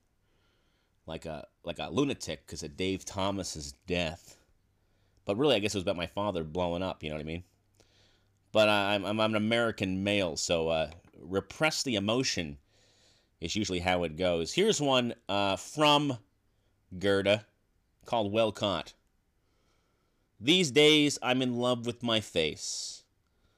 like a like a lunatic because of Dave Thomas's death. But really, I guess it was about my father blowing up. You know what I mean? But I'm I'm, I'm an American male, so. uh, repress the emotion is usually how it goes. Here's one uh, from Gerda called Well These days I'm in love with my face.